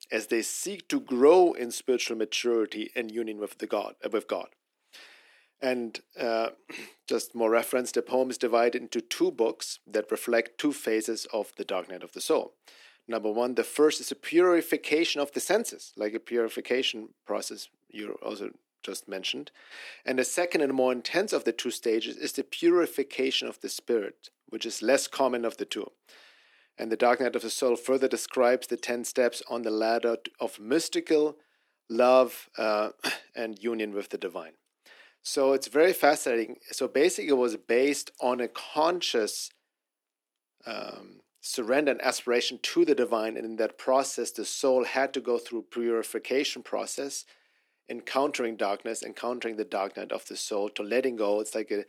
as they seek to grow in spiritual maturity and union with the god with god and uh, just more reference, the poem is divided into two books that reflect two phases of the dark night of the soul. Number one, the first is a purification of the senses, like a purification process you also just mentioned. And the second and more intense of the two stages is the purification of the spirit, which is less common of the two. And the dark night of the soul further describes the ten steps on the ladder of mystical love uh, and union with the divine. So it's very fascinating. So basically, it was based on a conscious um, surrender and aspiration to the divine, and in that process, the soul had to go through purification process, encountering darkness, encountering the darkness of the soul, to letting go. It's like a,